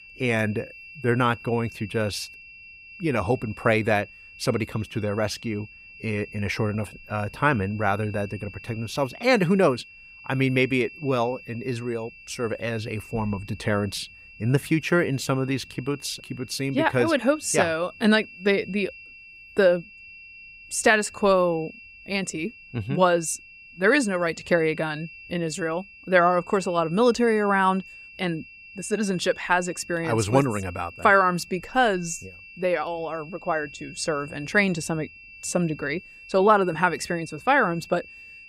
And they're not going to just, you know, hope and pray that somebody comes to their rescue in, in a short enough uh, time. And rather that they're going to protect themselves. And who knows? I mean, maybe it will, in Israel, serve as a form of deterrence in the future in some of these kibbutz, kibbutzim. Yeah, because, I would hope yeah. so. And, like, they, the... The status quo ante mm-hmm. was there is no right to carry a gun in Israel. There are, of course, a lot of military around, and the citizenship has experience. I was with wondering about that. firearms because yeah. they all are required to serve and train to some some degree. So a lot of them have experience with firearms, but